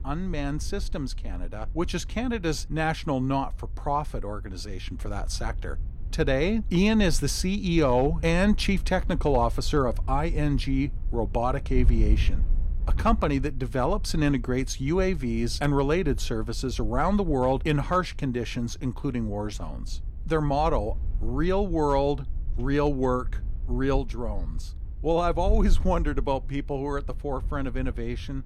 Unmanned Systems Canada, which is Canada's national not for profit organization for that sector. Today, Ian is the CEO and Chief Technical Officer of ING Robotic Aviation, a company that develops and integrates UAVs and related services around the world in harsh conditions, including war zones. Their motto, real world, real work, real drones. Well, I've always wondered about people who are at the forefront of innovation,